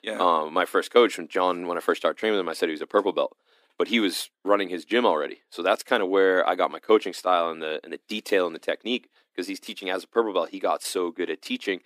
yeah um, my first coach from John when I first started training with him I said he was a purple belt but he was running his gym already so that's kind of where I got my coaching style and the and the detail and the technique because he's teaching as a purple belt he got so good at teaching